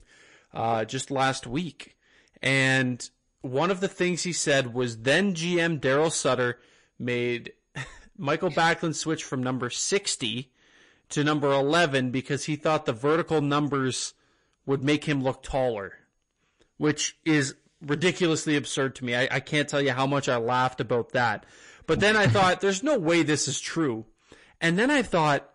uh, just last week and one of the things he said was then gm daryl sutter made michael backlund switch from number 60 to number 11 because he thought the vertical numbers would make him look taller which is ridiculously absurd to me. I, I can't tell you how much I laughed about that. But then I thought there's no way this is true. And then I thought